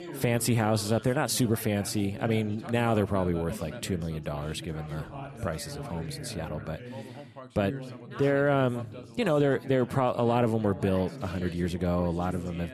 fancy houses up there. Not super fancy. I mean, now they're probably worth like two million dollars, given the Prices of homes in Seattle, but but they're um you know they're they're pro- a lot of them were built hundred years ago. A lot of them